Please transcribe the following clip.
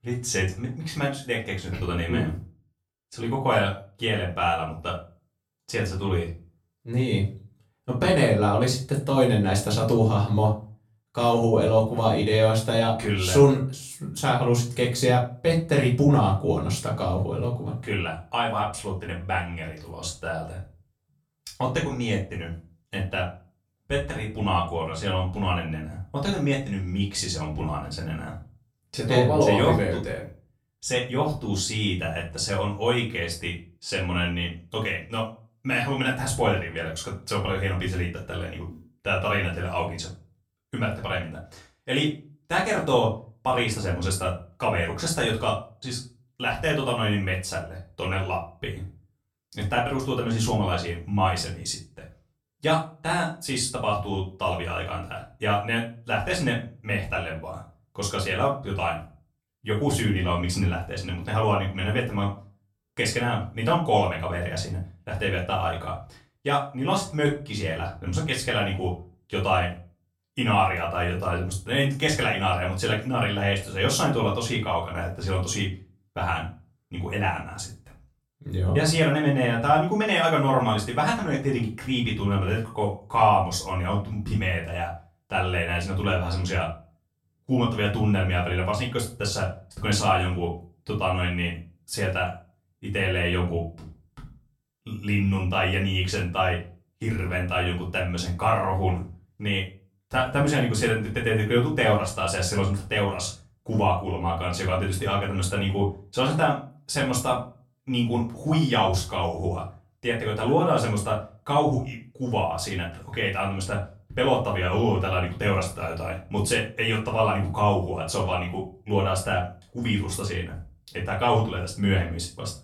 Vitsit, miksi mä en keksinyt tuota mm. nimeä? Se oli koko ajan kielen päällä, mutta sieltä se tuli. Niin. No Peneellä oli sitten toinen näistä satu kauhuelokuvaideoista kauhuelokuva- ideoista, ja Kyllä. sun sä halusit keksiä Petteri Punakuonosta kauhuelokuva. Kyllä, aivan absoluuttinen bangeri tulossa täältä. Oletteko miettinyt, että Petteri Punakuonon, siellä on punainen nenä. Oletteko miettinyt, miksi se on punainen sen nenä? Se tuo en, valoa se pimeyteen. Johtu, se johtuu siitä, että se on oikeasti semmoinen, niin okei, okay, no mä en halua mennä tähän spoileriin vielä, koska se on paljon hienompi se liittää tälleen, niin kuin, tää tarina teille auki, se ymmärrätte paremmin Eli tämä kertoo parista semmoisesta kaveruksesta, jotka siis lähtee tota noin metsälle tonne Lappiin. Tämä perustuu tämmöisiin suomalaisiin maisemiin sitten. Ja tämä siis tapahtuu talviaikaan tää. Ja ne lähtee sinne mehtälle vaan, koska siellä on jotain. Joku syynillä on, miksi ne lähtee sinne, mutta ne haluaa niinku mennä viettämään keskenään, niitä on kolme kaveria siinä, lähtee viettää aikaa. Ja niillä on sitten mökki siellä, semmoisella keskellä niinku jotain inaaria tai jotain semmoista, ei nyt keskellä inaaria, mutta siellä inaarin on jossain tuolla tosi kaukana, että siellä on tosi vähän niinku elämää sitten. Joo. Ja siellä ne menee, ja tämä niinku menee aika normaalisti, vähän tämmöinen tietenkin kriipitunnelma, että koko kaamos on, ja on pimeetä ja tälleen, ja siinä tulee vähän semmoisia kuumattavia tunnelmia välillä, varsinkin kun, tässä, kun ne saa jonkun, tota noin, niin sieltä itselleen jonkun linnun tai jäniiksen tai hirven tai jonkun tämmöisen karhun, niin tämmöisiä niinku sieltä, te, te, te, te, te, te joutu teurastaa siellä, siellä on semmoista teuraskuvakulmaa kanssa, joka on tietysti aika tämmöistä niinku, se on sitä, semmoista kuin niinku, huijauskauhua. Tiedättekö, että luodaan semmoista kauhukuvaa siinä, että okei, tää on tämmöistä pelottavia, uu, on niinku teurasta tai jotain, mut se ei ole tavallaan niinku kauhua, että se on vaan niinku, luodaan sitä kuvitusta siinä. Että tämä kauhu tulee tästä myöhemmin sitten vasta.